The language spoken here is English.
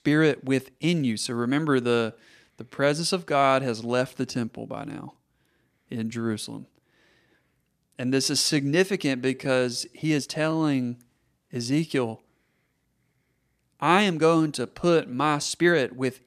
within you. So remember, the, the presence of God has left the temple by now in Jerusalem. And this is significant because he is telling Ezekiel, I am going to put my spirit